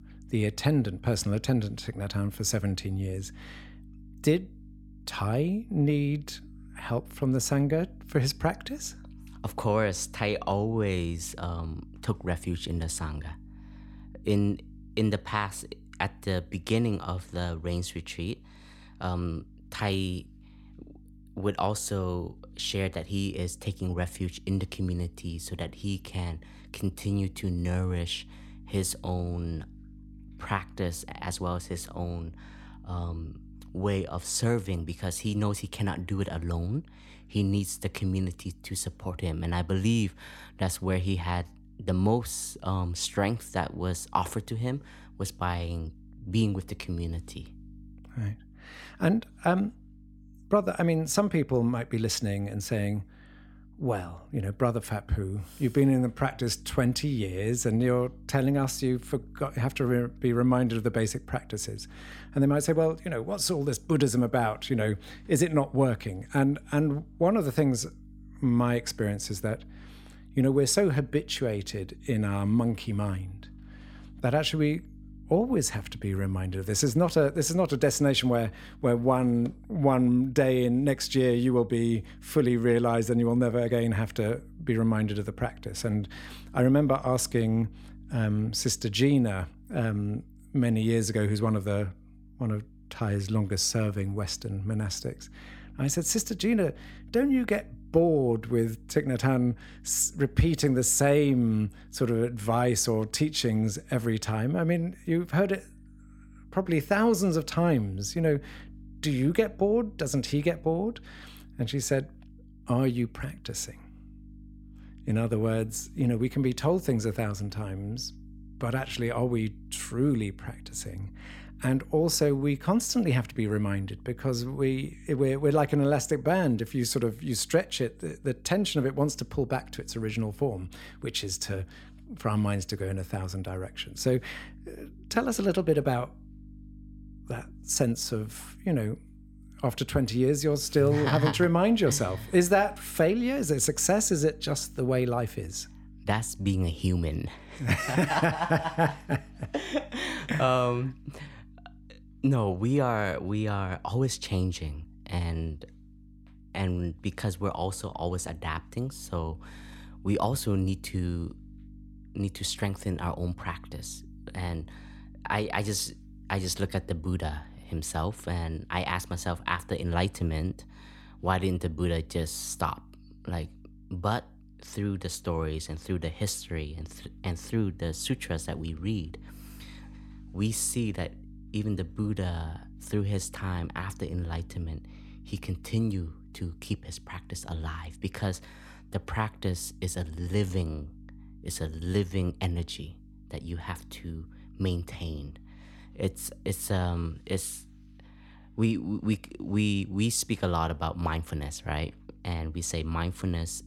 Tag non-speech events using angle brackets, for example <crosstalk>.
the attendant personal attendant at that time for 17 years did tai need help from the sangha for his practice of course, Tai always um, took refuge in the sangha. in In the past, at the beginning of the rains retreat, um, Tai would also share that he is taking refuge in the community so that he can continue to nourish his own practice as well as his own. Um, Way of serving because he knows he cannot do it alone. He needs the community to support him. And I believe that's where he had the most um, strength that was offered to him, was by being with the community. Right. And, um, brother, I mean, some people might be listening and saying, well, you know, Brother Fatpu, you've been in the practice twenty years, and you're telling us you forgot. You have to re- be reminded of the basic practices, and they might say, "Well, you know, what's all this Buddhism about? You know, is it not working?" And and one of the things my experience is that, you know, we're so habituated in our monkey mind that actually we always have to be reminded of this. this is not a this is not a destination where where one one day in next year you will be fully realized and you will never again have to be reminded of the practice and i remember asking um, sister gina um, many years ago who's one of the one of thai's longest serving western monastics I said, Sister Gina, don't you get bored with Thich Nhat Hanh s- repeating the same sort of advice or teachings every time? I mean, you've heard it probably thousands of times. You know, do you get bored? Doesn't he get bored? And she said, Are you practicing? In other words, you know, we can be told things a thousand times. But actually, are we truly practicing? And also, we constantly have to be reminded because we we're, we're like an elastic band. If you sort of you stretch it, the, the tension of it wants to pull back to its original form, which is to for our minds to go in a thousand directions. So, tell us a little bit about that sense of you know, after twenty years, you're still <laughs> having to remind yourself. Is that failure? Is it success? Is it just the way life is? that's being a human <laughs> <laughs> um, no we are we are always changing and and because we're also always adapting so we also need to need to strengthen our own practice and I I just I just look at the Buddha himself and I ask myself after enlightenment why didn't the Buddha just stop like but through the stories and through the history and, th- and through the sutras that we read we see that even the buddha through his time after enlightenment he continued to keep his practice alive because the practice is a living it's a living energy that you have to maintain it's it's um it's we we we we speak a lot about mindfulness right and we say mindfulness